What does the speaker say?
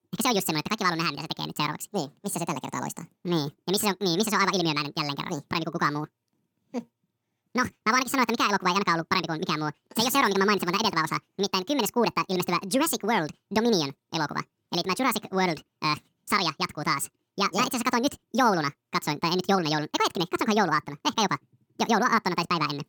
Ehkä se on just semmoinen, että kaikki vaan nähdä, mitä se tekee nyt seuraavaksi. Niin. Missä se tällä kertaa loistaa. Niin. Ja missä se on, niin, missä se on aivan ilmiömäinen jälleen kerran. Niin. Parempi kuin kukaan muu. Mm. No, mä voin ainakin sanoa, että mikä elokuva ei ainakaan ollut parempi kuin mikään muu. Se ei ole seuraava, mikä mä mainitsen, vaan tämä edeltävä osa. Nimittäin 10.6. ilmestyvä Jurassic World Dominion elokuva. Eli tämä Jurassic World äh, sarja jatkuu taas. Ja Je-je. mä itse asiassa katsoin nyt jouluna. Katsoin, tai en nyt jouluna joulun. Eikö hetkinen, katsoinkohan jouluaattona? Ehkä jopa. Jo, jouluaattona tai päivää ennen.